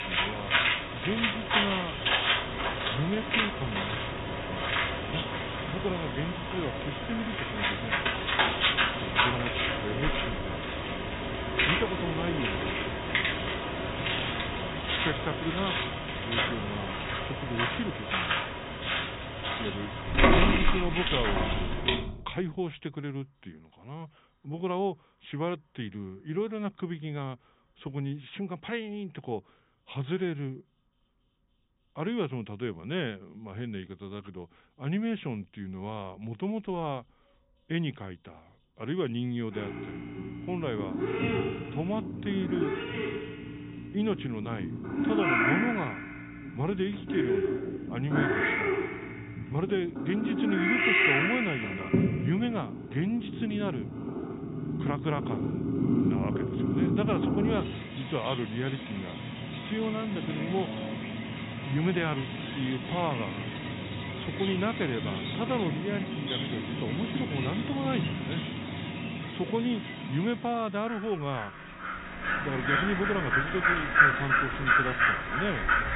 ていうのは現実が夢空間になっていく楽しさですよね僕らが現実では決して見ることのできないそのドラマチックでエフェクティブで見たこともないようなスペクタクルな状況がそこで起きるときに。やる現実の僕らをこう解放してくれるっていうのかな僕らを縛っているいろいろな首引きがそこに瞬間パーンとこう外れるあるいはその例えばねまあ変な言い方だけどアニメーションっていうのはもともとは絵に描いたあるいは人形であったり本来は止まっている命のないただのものがまるで生きているようなアニメイトしたまるで現実にいるとしか思えないような夢が現実になるクラクラ感なわけですよねだからそこには実はあるリアリティが必要なんだけれども夢であるっていうパワーがそこになければただのリアリティだけでは実は面白くもなんともないんですねそこに夢パワーである方がだから逆に僕らが時々その三頭身キャラクターのね